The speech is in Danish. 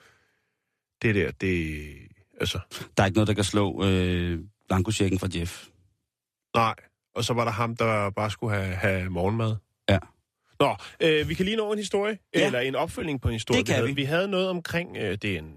Det der, det... Altså. Der er ikke noget, der kan slå øh, blankosjekken fra Jeff. Nej. Og så var der ham, der bare skulle have, have morgenmad. Ja. Nå, øh, vi kan lige nå en historie, ja. eller en opfølgning på en historie. Det vi, kan havde. Vi. vi. havde noget omkring, øh, det er